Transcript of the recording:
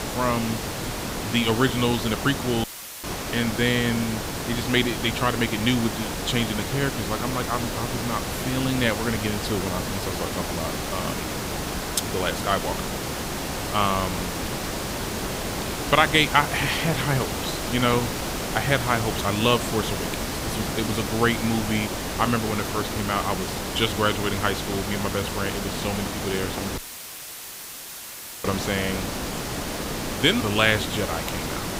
from the originals and the prequels. And then they just made it. They tried to make it new with the changing the characters. Like I'm like I'm, I was not feeling that. We're gonna get into it when I once I start talking about um the last Skywalker. Um But I gave, I had high hopes. You know, I had high hopes. I loved Force Awakens. This was it was a great movie. I remember when it first came out. I was just graduating high school. Me and my best friend. It was so many people there. So many people what I'm saying. Then the last Jedi came out.